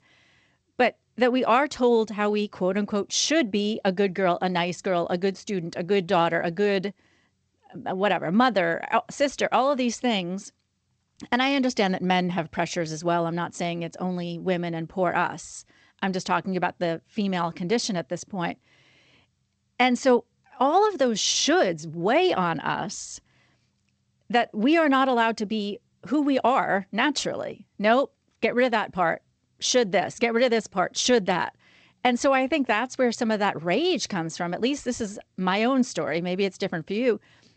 but that we are told how we quote unquote should be a good girl a nice girl a good student a good daughter a good whatever mother sister all of these things and I understand that men have pressures as well I'm not saying it's only women and poor us I'm just talking about the female condition at this point and so all of those shoulds weigh on us that we are not allowed to be who we are naturally. Nope, get rid of that part, should this, get rid of this part, should that. And so I think that's where some of that rage comes from. At least this is my own story, maybe it's different for you.